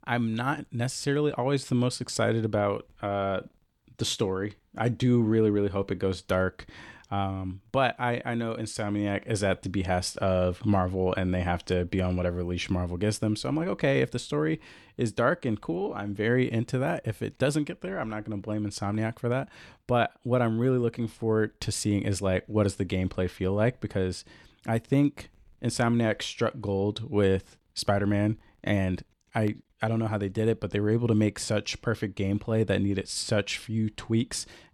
I'm not necessarily always the most excited about uh, the story. I do really, really hope it goes dark. Um, but I, I know Insomniac is at the behest of Marvel and they have to be on whatever leash Marvel gives them. So I'm like, okay, if the story is dark and cool, I'm very into that. If it doesn't get there, I'm not going to blame Insomniac for that. But what I'm really looking forward to seeing is like, what does the gameplay feel like? Because I think Insomniac struck gold with Spider Man and. I, I don't know how they did it, but they were able to make such perfect gameplay that needed such few tweaks